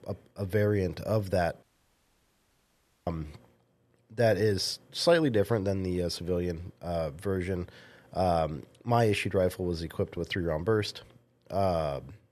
a, a variant of that, um that is slightly different than the uh, civilian uh version um, my issued rifle was equipped with three round burst uh,